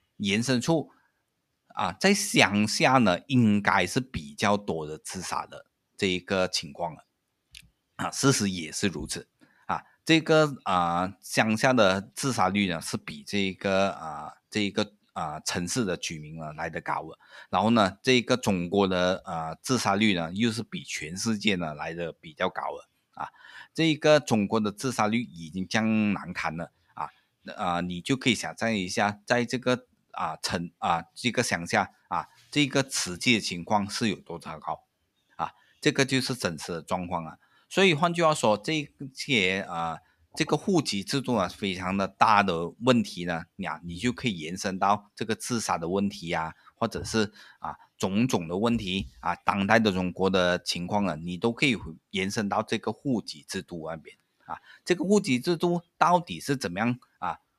延伸处，啊，在乡下呢，应该是比较多的自杀的这一个情况了，啊，事实也是如此，啊，这个啊，乡下的自杀率呢是比这个啊，这个啊，城市的居民呢来的高了，然后呢，这个中国的啊自杀率呢又是比全世界呢来的比较高了，啊，这个中国的自杀率已经将难堪了，啊，啊，你就可以想象一下，在这个。啊，成啊，这个想象啊，这个实际的情况是有多糟糕啊？这个就是真实的状况啊。所以换句话说，这些啊，这个户籍制度啊，非常的大的问题呢。你、啊、你就可以延伸到这个自杀的问题呀、啊，或者是啊种种的问题啊，当代的中国的情况啊，你都可以延伸到这个户籍制度外边啊。这个户籍制度到底是怎么样啊